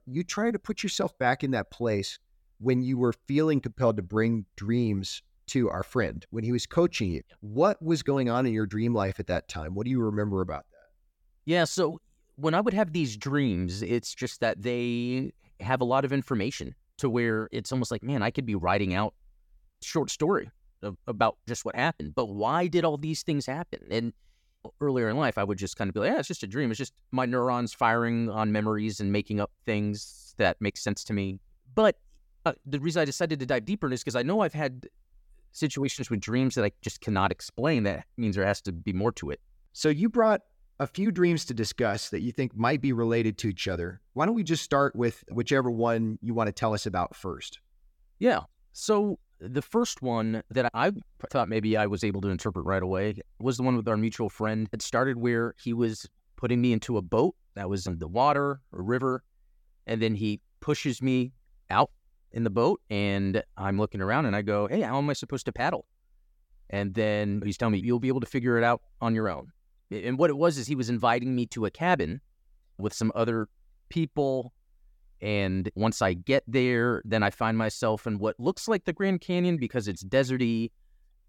you trying to put yourself back in that place when you were feeling compelled to bring dreams to our friend when he was coaching you. What was going on in your dream life at that time? What do you remember about that? Yeah. So when I would have these dreams, it's just that they have a lot of information to where it's almost like, man, I could be writing out short story of, about just what happened. But why did all these things happen? And earlier in life, I would just kind of be like, yeah, it's just a dream. It's just my neurons firing on memories and making up things that make sense to me. But uh, the reason I decided to dive deeper is because I know I've had situations with dreams that I just cannot explain. That means there has to be more to it. So you brought. A few dreams to discuss that you think might be related to each other. Why don't we just start with whichever one you want to tell us about first? Yeah. So the first one that I thought maybe I was able to interpret right away was the one with our mutual friend. It started where he was putting me into a boat that was in the water, a river, and then he pushes me out in the boat, and I'm looking around and I go, "Hey, how am I supposed to paddle?" And then he's telling me, "You'll be able to figure it out on your own." And what it was is he was inviting me to a cabin with some other people. And once I get there, then I find myself in what looks like the Grand Canyon because it's deserty